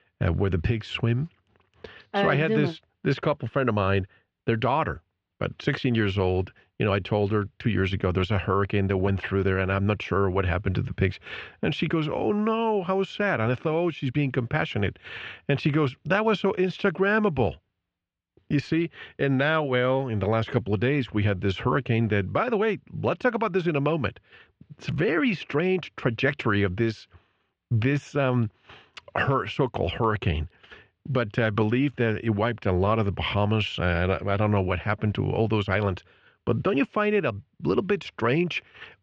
uh, where the pigs swim. So uh, I had Zuma. this this couple friend of mine, their daughter, about sixteen years old. You know, I told her two years ago there was a hurricane that went through there, and I'm not sure what happened to the pigs. And she goes, "Oh no, how sad!" And I thought, "Oh, she's being compassionate." And she goes, "That was so Instagrammable." You see, and now, well, in the last couple of days, we had this hurricane. That, by the way, let's talk about this in a moment. It's a very strange trajectory of this this um, so called hurricane. But I believe that it wiped a lot of the Bahamas. and I don't know what happened to all those islands. But don't you find it a little bit strange?